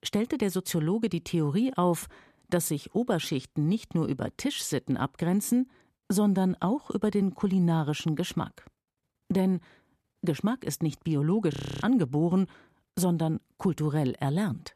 stellte der Soziologe die Theorie auf, dass sich Oberschichten nicht nur über Tischsitten abgrenzen, sondern auch über den kulinarischen Geschmack. Denn Geschmack ist nicht biologisch angeboren, sondern kulturell erlernt.